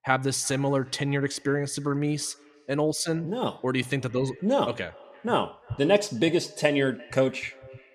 have this similar tenured experience to Burmese and Olsen? No. Or do you think that those... No. Okay. No. The next biggest tenured coach...